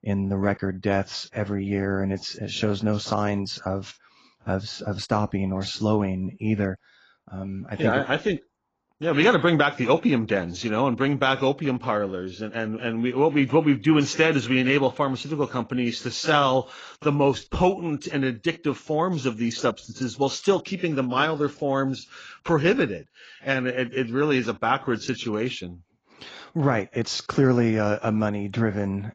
in the record deaths every year. And it's, it shows no signs of, of, of stopping or slowing either. Um, I think, yeah, I, it, I think. Yeah, we got to bring back the opium dens, you know, and bring back opium parlors. And, and, and, we, what we, what we do instead is we enable pharmaceutical companies to sell the most potent and addictive forms of these substances while still keeping the milder forms prohibited. And it, it really is a backward situation. Right. It's clearly a, a money driven